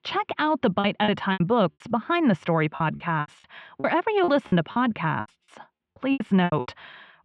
check out the Bite at a Time Books Behind the Story podcast, wherever you listen to podcasts. Please note,